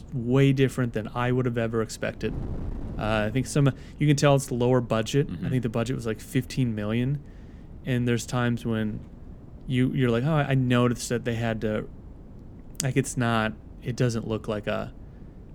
way different than I would have ever expected. Uh, I think some you can tell it's the lower budget. Mm-hmm. I think the budget was like fifteen million. And there's times when you you're like, oh, I noticed that they had to. Like it's not. It doesn't look like a